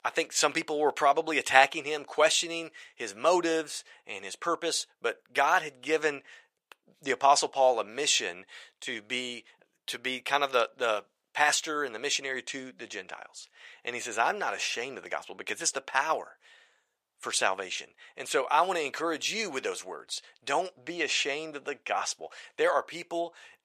I think some people were probably attacking him, questioning his motives and his purpose, but God had given the apostle Paul a mission to be to be kind of the the pastor and the missionary to the Gentiles. And he says, I'm not ashamed of the gospel because it's the power for salvation. And so I want to encourage you with those words. Don't be ashamed of the gospel. There are people